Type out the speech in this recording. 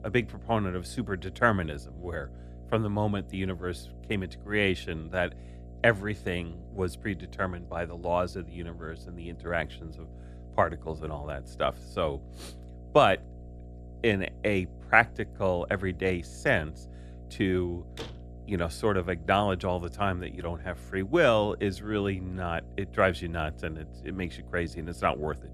a big proponent of super determinism, where from the moment the universe came into creation, that everything was predetermined by the laws of the universe and the interactions of. Particles and all that stuff. So, but in a practical, everyday sense, to you know, sort of acknowledge all the time that you don't have free will is really not. It drives you nuts and it it makes you crazy and it's not worth it.